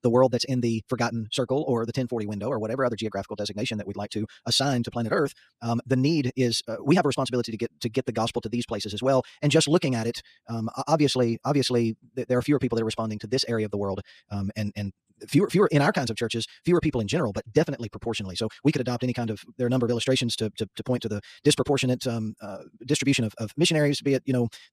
the world that's in the forgotten circle or the 1040 window or whatever other geographical designation that we'd like to assign to planet Earth. Um, the need is, uh, we have a responsibility to get to get the gospel to these places as well. And just looking at it, um, obviously, obviously, the, there are fewer people that are responding to this area of the world, um, and and. Fewer, fewer in our kinds of churches fewer people in general but definitely proportionally so we could adopt any kind of there are a number of illustrations to to to point to the disproportionate um, uh, distribution of of missionaries be it you know